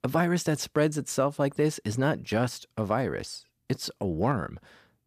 A virus that spreads itself like this is not just a virus, it's a worm.